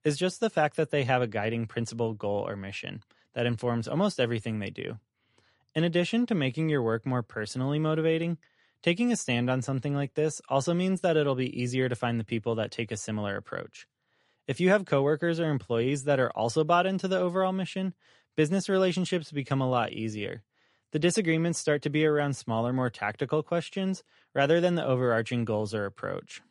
is just the fact that they have a guiding principle, goal, or mission that informs almost everything they do. In addition to making your work more personally motivating, Taking a stand on something like this also means that it'll be easier to find the people that take a similar approach. If you have coworkers or employees that are also bought into the overall mission, business relationships become a lot easier. The disagreements start to be around smaller, more tactical questions rather than the overarching goals or approach.